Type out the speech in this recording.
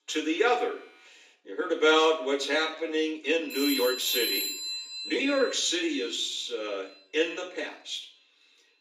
to the other. You heard about what's happening in New York City. New York City is, uh, in the past,